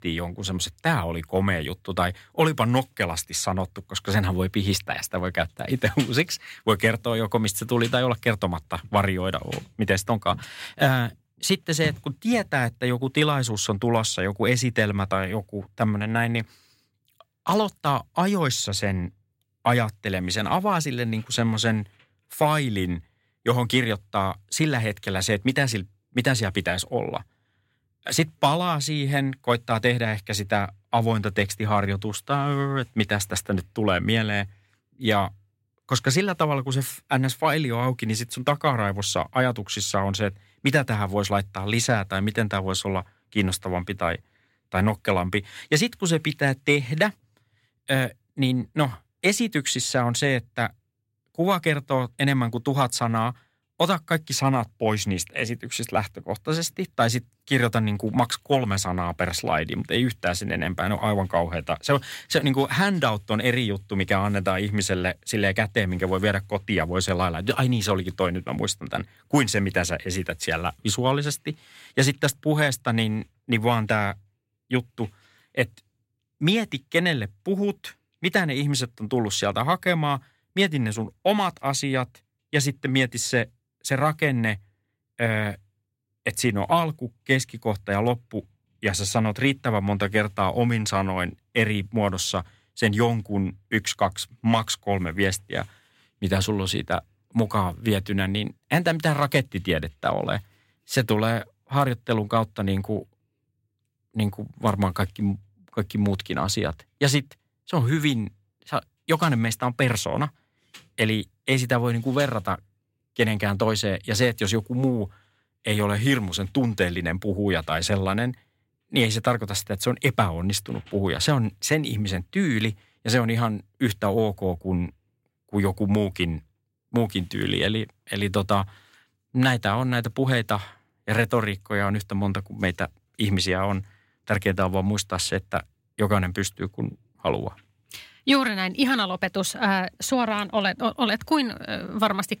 jonkun semmoisen, että tämä oli komea juttu tai olipa nokkelasti sanottu, koska senhän voi pihistää ja sitä voi käyttää itse uusiksi. Voi kertoa joko mistä se tuli tai olla kertomatta, varjoida, miten se onkaan. Ää, sitten se, että kun tietää, että joku tilaisuus on tulossa, joku esitelmä tai joku tämmöinen näin, niin aloittaa ajoissa sen ajattelemisen, avaa sille niin semmoisen failin, johon kirjoittaa sillä hetkellä se, että mitä siellä, mitä siellä pitäisi olla. Sitten palaa siihen, koittaa tehdä ehkä sitä avointa tekstiharjoitusta, että mitä tästä nyt tulee mieleen. Ja koska sillä tavalla, kun se ns faili on auki, niin sit sun takaraivossa ajatuksissa on se, että, mitä tähän voisi laittaa lisää tai miten tämä voisi olla kiinnostavampi tai, tai nokkelampi? Ja sitten kun se pitää tehdä, niin no, esityksissä on se, että kuva kertoo enemmän kuin tuhat sanaa ota kaikki sanat pois niistä esityksistä lähtökohtaisesti, tai sitten kirjoita niin maks kolme sanaa per slide, mutta ei yhtään sen enempää, ne on aivan kauheita. Se, on, se on niin handout on eri juttu, mikä annetaan ihmiselle silleen käteen, minkä voi viedä kotiin ja voi lailla, että ai niin se olikin toi, nyt mä muistan tämän, kuin se mitä sä esität siellä visuaalisesti. Ja sitten tästä puheesta, niin, niin vaan tämä juttu, että mieti kenelle puhut, mitä ne ihmiset on tullut sieltä hakemaan, mieti ne sun omat asiat, ja sitten mieti se, se rakenne, että siinä on alku, keskikohta ja loppu, ja sä sanot riittävän monta kertaa omin sanoin eri muodossa sen jonkun yksi, kaksi, max kolme viestiä, mitä sulla on siitä mukaan vietynä, niin entä mitään rakettitiedettä ole. Se tulee harjoittelun kautta niin, kuin, niin kuin varmaan kaikki, kaikki muutkin asiat. Ja sitten se on hyvin, jokainen meistä on persona, eli ei sitä voi niin kuin verrata kenenkään toiseen. Ja se, että jos joku muu ei ole hirmuisen tunteellinen puhuja tai sellainen, niin ei se tarkoita sitä, että se on epäonnistunut puhuja. Se on sen ihmisen tyyli ja se on ihan yhtä ok kuin, kuin joku muukin, muukin tyyli. Eli, eli tota, näitä on, näitä puheita ja retoriikkoja on yhtä monta kuin meitä ihmisiä on. Tärkeintä on vaan muistaa se, että jokainen pystyy kun haluaa. Juuri näin. Ihana lopetus. Suoraan olet, olet kuin varmasti